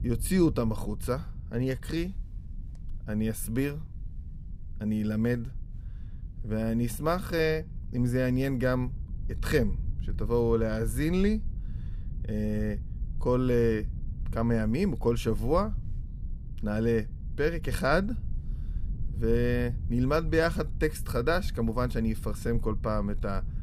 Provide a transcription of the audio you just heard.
יוציאו אותם החוצה. אני אקריא, אני אסביר, אני אלמד, ואני אשמח אם זה יעניין גם אתכם. שתבואו להאזין לי כל כמה ימים או כל שבוע, נעלה פרק אחד ונלמד ביחד טקסט חדש. כמובן שאני אפרסם כל פעם את